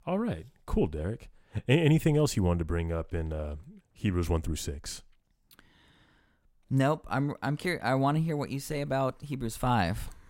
all right cool derek A- anything else you wanted to bring up in uh hebrews 1 through 6 nope i'm i'm curi- i want to hear what you say about hebrews 5